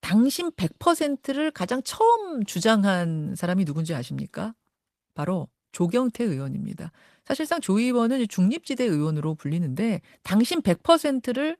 당신 100%를 가장 처음 주장한 사람이 누군지 아십니까? 바로 조경태 의원입니다. 사실상 조 의원은 중립지대 의원으로 불리는데, 당신 100%를